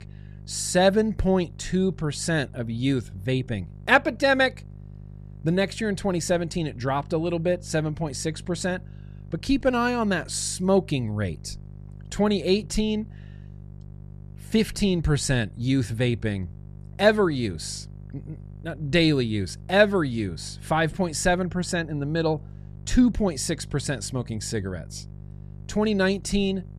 7.2% of youth vaping. Epidemic! The next year in 2017, it dropped a little bit, 7.6%. But keep an eye on that smoking rate. 2018, 15% youth vaping. Ever use. Not daily use, ever use, 5.7% in the middle, 2.6% smoking cigarettes. 2019,